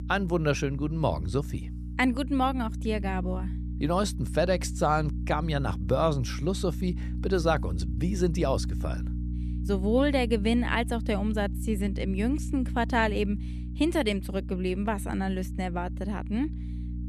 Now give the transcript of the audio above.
Einen wunderschönen guten Morgen, Sophie. Einen guten Morgen auch dir, Gabor. Die neuesten FedEx-Zahlen kamen ja nach Börsenschluss, Sophie. Bitte sag uns, wie sind die ausgefallen? Sowohl der Gewinn als auch der Umsatz, die sind im jüngsten Quartal eben hinter dem zurückgeblieben, was Analysten erwartet hatten.